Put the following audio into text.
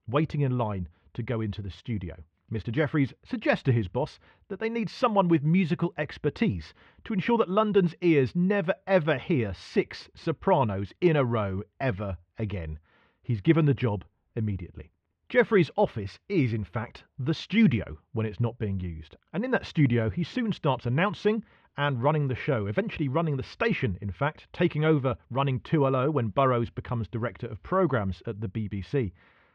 waiting in line to go into the studio. Mr. Jeffries suggests to his boss that they need someone with musical expertise to ensure that London's ears never ever hear six sopranos in a row ever again. He's given the job immediately. Jeffrey's office is in fact the studio when it's not being used. And in that studio he soon starts announcing and running the show, eventually running the station in fact, taking over running 2LO when Burroughs becomes director of programs at the BBC